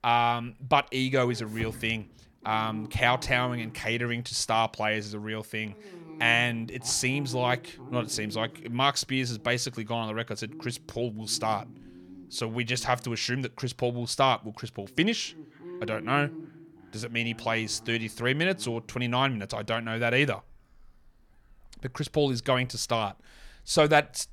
Um, but ego is a real thing. Um, kowtowing and catering to star players is a real thing. and it seems like, well, not it seems like, mark spears has basically gone on the record said chris paul will start. so we just have to assume that chris paul will start, will chris paul finish? I don't know. Does it mean he plays 33 minutes or 29 minutes? I don't know that either. But Chris Paul is going to start. So that